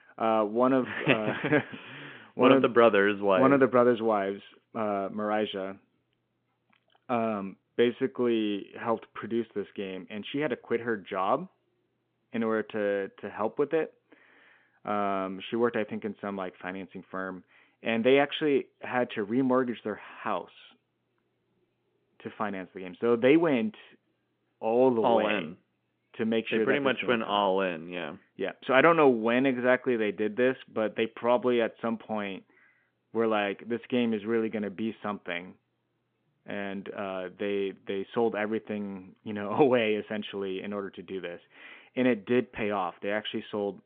Uh, one of, uh, one, one of the, the th- brothers, wives. one of the brother's wives, uh, Marijah, um, basically helped produce this game and she had to quit her job in order to, to help with it. Um, she worked, I think in some like financing firm and they actually had to remortgage their house to finance the game so they went all the all way in. to make sure they pretty that this much went happened. all in yeah yeah so i don't know when exactly they did this but they probably at some point were like this game is really going to be something and uh, they they sold everything you know away essentially in order to do this and it did pay off they actually sold